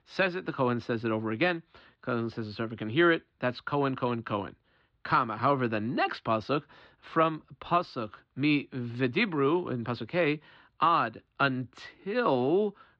says it, the Kohen says it over again. The Kohen says the servant can hear it. That's Kohen, Kohen, Kohen. Kama. However, the next Pasuk from Pasuk mi vidibru in Pasuk K, odd until